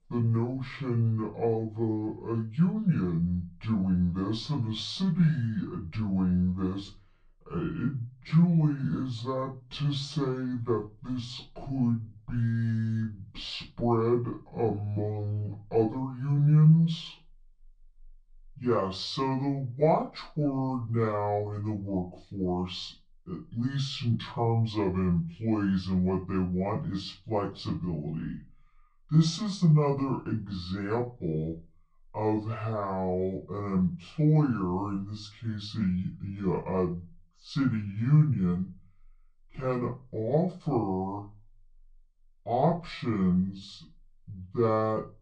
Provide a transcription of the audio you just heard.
the notion of a, a union doing this and a city doing this. It, Julie, is that to say that this could be spread among other unions? Yes. Yeah, so, the watchword now in the workforce, at least in terms of employees and what they want, is flexibility. This is another example of how an employer, in this case, a, you know, a city union, can offer options. That